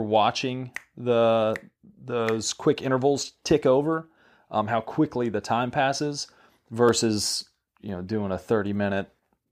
watching the, those quick intervals tick over, um, how quickly the time passes versus you know, doing a 30 minute